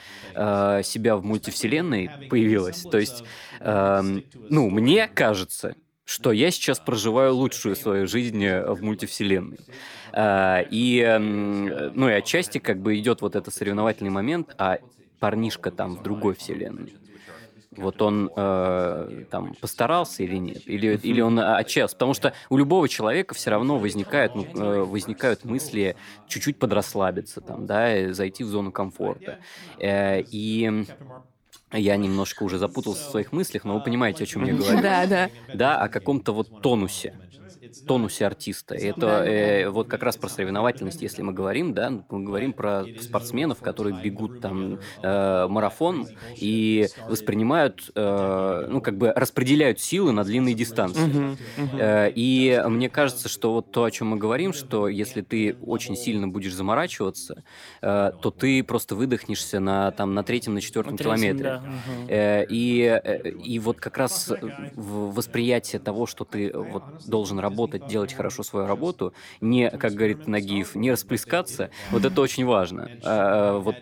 себя в мультивселенной появилось. То есть... Ну, мне кажется, что я сейчас проживаю лучшую свою жизнь в мультивселенной. И, ну и отчасти как бы идет вот этот соревновательный момент, а парнишка там в другой вселенной. Вот он там постарался или нет, или, или он отчаялся. Потому что у любого человека все равно возникают, ну, возникают мысли чуть-чуть подрасслабиться там, да, зайти в зону комфорта. И... Я немножко уже запутался в своих мыслях, но вы понимаете, о чем я говорю. Да, да. Да, о каком-то вот тонусе тонусе артиста это да, э, да. вот как раз про соревновательность если мы говорим да мы говорим про спортсменов которые бегут там э, марафон и воспринимают э, ну как бы распределяют силы на длинные дистанции <г�-гум-гум-гум-гум-гум-> и мне кажется что вот то о чем мы говорим что если ты очень сильно будешь заморачиваться то ты просто выдохнешься на там на третьем на четвертом на третьем, километре да, и, и и вот как раз восприятие того что ты вот должен работать делать хорошо свою работу, не, как говорит Нагиев, не расплескаться. Вот mm-hmm. это очень важно, вот,